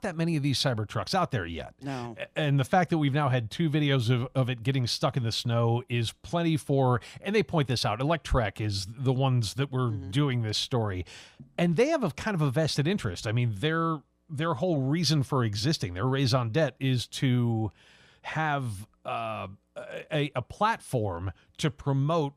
that many of these cyber trucks out there yet. No. And the fact that we've now had two videos of, of it getting stuck in the snow is plenty for, and they point this out. Electrek is the ones that were mm-hmm. doing this story and they have a kind of a vested interest. I mean, they're, their whole reason for existing, their raison d'etre, is to have uh, a, a platform to